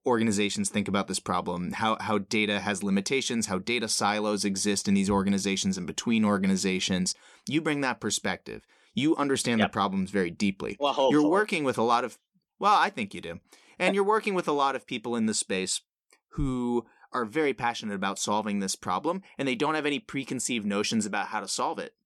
organizations think about this problem, how how data has limitations, how data silos exist in these organizations and between organizations. You bring that perspective. You understand yep. the problems very deeply. Well, you're working with a lot of Well, I think you do. And you're working with a lot of people in the space who Are very passionate about solving this problem, and they don't have any preconceived notions about how to solve it